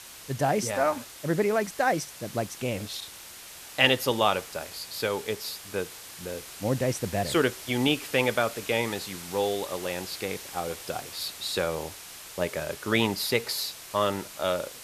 The dice yeah. though? Everybody likes dice that likes games. And it's a lot of dice. So it's the the more dice the better sort of unique thing about the game is you roll a landscape out of dice so like a green six on a